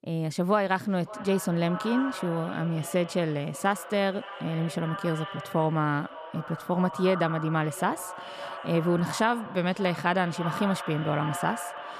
השבוע אירחנו את ג'ייסון למקין שהוא המייסד של סאסטר למי שלא מכיר זה פלטפורמה. פלטפורמת ידע מדהימה לסאס והוא נחשב באמת לאחד האנשים הכי משפיעים בעולם הסאס.